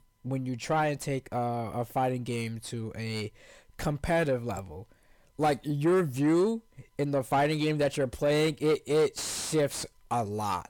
when you try and take a, a fighting game to a competitive level. Like your view in the fighting game that you're playing, it it shifts a